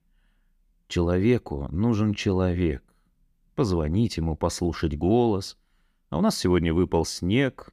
Человеку нужен человек, позвонить ему, послушать голос, а у нас сегодня выпал снег,